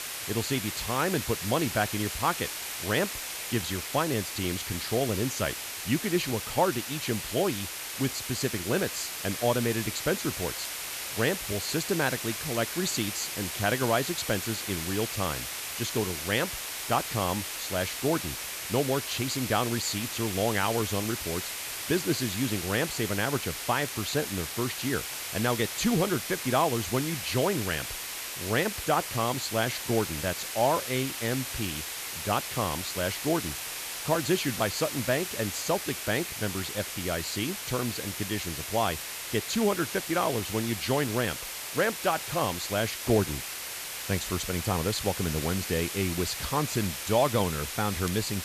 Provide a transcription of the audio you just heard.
It'll save you time and put money back in your pocket. RAMP gives your finance teams control and insight. You can issue a card to each employee with specific limits and automated expense reports. Ramp will systematically collect receipts and categorize expenses in real time. Just go to ramp.com/gordon. No more chasing down receipts or long hours on reports. Businesses using Ramp save an average of 5% in their first year and now get $250 when you join Ramp. ramp.com/gordon. That's r a m p.com/gordon. Cards issued by Sutton Bank and Celtic Bank, members FDIC. Terms and conditions apply. Get $250 when you join RAMP. RAMP.com slash Gordon. Thanks for spending time with us. Welcome into Wednesday. A Wisconsin dog owner found her missing